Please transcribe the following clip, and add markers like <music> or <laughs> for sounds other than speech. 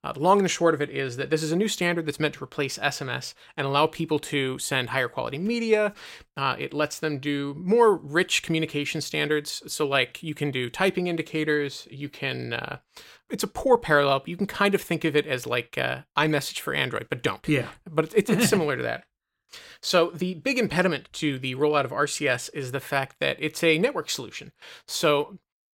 the long and the short of it is that this is a new standard that's meant to replace SMS and allow people to send higher quality media. Uh, it lets them do more rich communication standards. So, like, you can do typing indicators. You can—it's uh, a poor parallel, but you can kind of think of it as like uh, iMessage for Android, but don't. Yeah. But it's, it's, it's similar <laughs> to that. So the big impediment to the rollout of RCS is the fact that it's a network solution. So